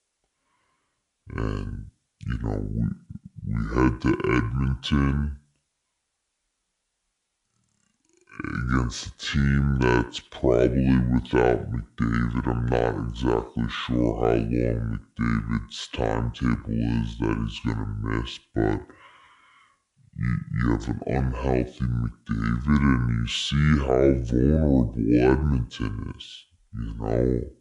and you know we we head to edmonton against a team that's probably without mcdavid i'm not exactly sure how long mcdavid's timetable is that he's going to miss but you have an unhealthy McDavid, and you see how vulnerable Edmonton is. You know